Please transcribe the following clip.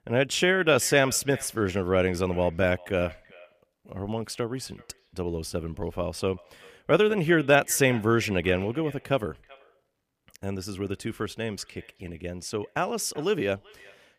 and i'd shared uh, sam smith's version of writings on the wall back, or uh, amongst our recent, 007 profile. So rather than hear that same version again, we'll go with a cover. And this is where the two first names kick in again. So Alice Olivia,